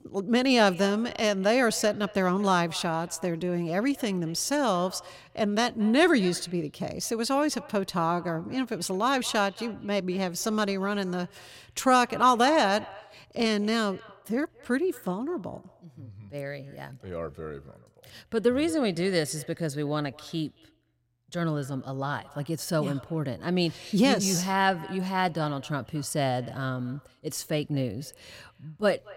many of them, and they are setting up their own live shots. They're doing everything themselves, and that never used to be the case. It was always a POTOG, or, You know, if it was a live shot, you maybe have somebody running the truck and all that. And now they're pretty vulnerable. Mm-hmm. Very, yeah. They are very vulnerable. But the mm-hmm. reason we do this is because we want to keep journalism alive like it's so yeah. important I mean yes you, you have you had Donald Trump who said um, it's fake news but